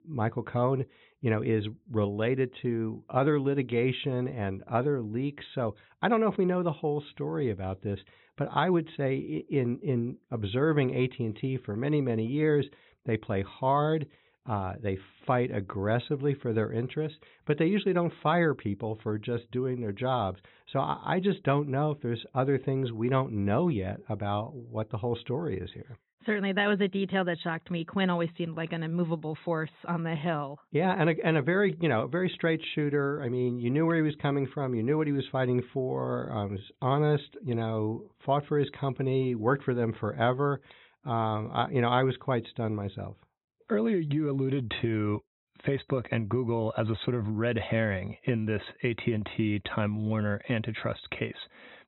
Michael Cohen? You know is related to other litigation and other leaks. So I don't know if we know the whole story about this, but I would say, in in observing AT and T for many many years, they play hard. Uh, they fight aggressively for their interests, but they usually don't fire people for just doing their jobs. So I, I just don't know if there's other things we don't know yet about what the whole story is here. Certainly, that was a detail that shocked me. Quinn always seemed like an immovable force on the Hill. Yeah, and a, and a very you know a very straight shooter. I mean, you knew where he was coming from. You knew what he was fighting for. He was honest. You know, fought for his company. Worked for them forever. Um, I, you know, I was quite stunned myself. Earlier you alluded to Facebook and Google as a sort of red herring in this AT&T Time Warner antitrust case